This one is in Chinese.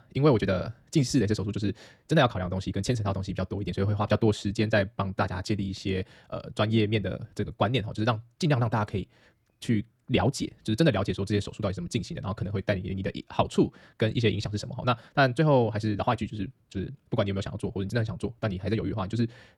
因为我觉得近视的一些手术就是。真的要考量的东西跟牵扯到的东西比较多一点，所以会花比较多时间在帮大家建立一些呃专业面的这个观念哈，就是让尽量让大家可以去了解，就是真的了解说这些手术到底是怎么进行的，然后可能会带给你你的好处跟一些影响是什么哈。那但最后还是老话一句，就是就是不管你有没有想要做，或者你真的很想做，但你还在犹豫的话，就是。